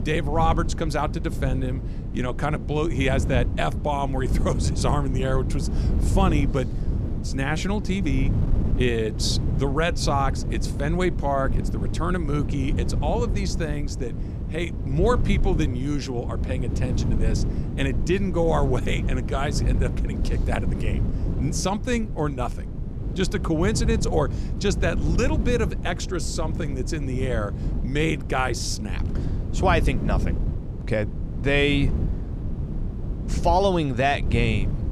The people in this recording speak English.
Dave Roberts comes out to defend him. You know, kind of blow, he has that F bomb where he throws his arm in the air, which was funny, but it's national TV. It's the Red Sox. It's Fenway Park. It's the return of Mookie. It's all of these things that, hey, more people than usual are paying attention to this, and it didn't go our way. And the guys end up getting kicked out of the game. Something or nothing. Just a coincidence, or just that little bit of extra something that's in the air made guys snap. That's so why I think nothing. Okay. They, following that game